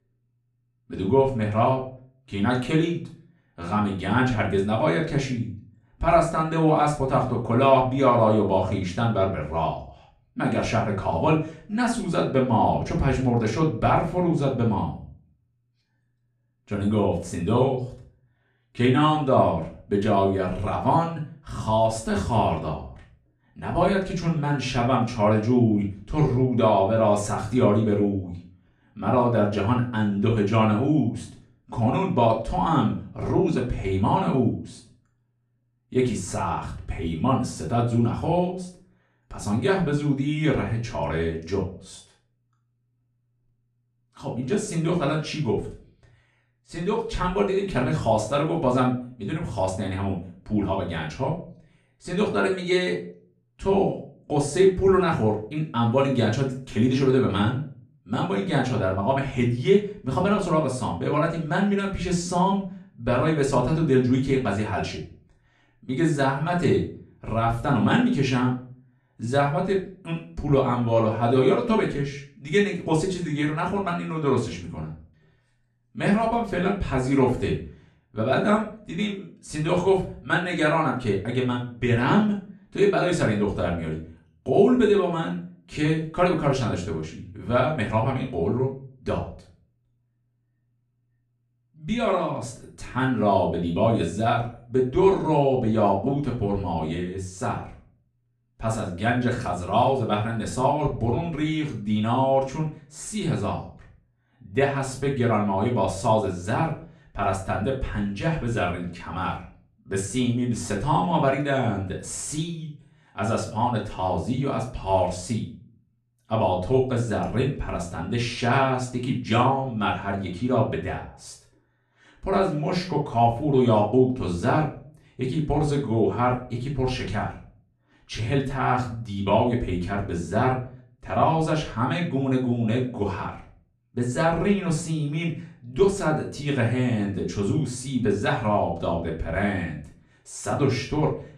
بدو گفت مهراب که اینا کلید غم گنج هرگز نباید کشید پرستنده و اسب و تخت و کلاه بیارای و با خیشتن بر به راه مگر شهر کاول نسوزد به ما چو پژمرده شد برفروزد به ما این گفت سیندخت که ای نام دار به جای روان خاست خاردار نباید که چون من شوم چار جوی تو روداوه را سختیاری به روی مرا در جهان انده جان اوست کنون با تو روز پیمان اوست یکی سخت پیمان ستت زو نخوست پس آنگه به زودی ره چاره جوست خب اینجا سیندوخت الان چی گفت؟ سیندوخت چند بار دیدیم کلمه خواسته رو گفت بازم میدونیم خواسته یعنی همون پول ها و گنجها ها داره میگه تو قصه پول رو نخور این اموال این گنجها کلیدش رو بده به من من با این گنجها در مقام هدیه میخوام برم سراغ سام به عبارتی من میرم پیش سام برای وساطت و دلجویی که این قضیه حل شه. میگه زحمت رفتن و من میکشم زحمت اون پول و اموال و هدایا رو تو بکش دیگه قصه چیز دیگه رو نخور من این رو درستش میکنم مهراب فعلا پذیرفته و بعد هم دیدیم سیندوخ گفت من نگرانم که اگه من برم تو یه بلای سر این دختر میاری قول بده با من که کاری به کارش نداشته باشی و محراب هم این قول رو داد بیا راست تن را به دیبای زر به در رو به یاقوت پرمایه سر پس از گنج خزراز بهر نصار برون ریخ دینار چون سی هزار ده هسب گرانمایه با ساز زر پرستنده پنجه به زرین کمر به سیمین ستام آوریدند سی از اسپان تازی و از پارسی ابا توق زرین پرستنده شست یکی جام مرهر یکی را به دست پر از مشک و کافور و یاقوت و زر یکی پرز گوهر یکی پر شکر چهل تخت دیبای پیکر به زر ترازش همه گونه گونه گوهر به زرین و سیمین دو صد تیغ هند چوزو سی به زهر داده پرند صد و شتر